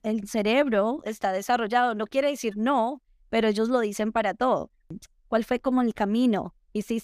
el cerebro está desarrollado no quiere decir no, pero ellos lo dicen para todo. ¿Cuál fue como el camino?